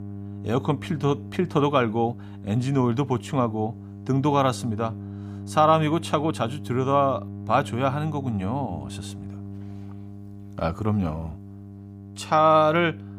에어컨 필터, 필터도 갈고 엔진오일도 보충하고 등도 갈았습니다.사람이고 차고 자주 들여다 봐줘야 하는 거군요 하셨습니다.아 그럼요 차를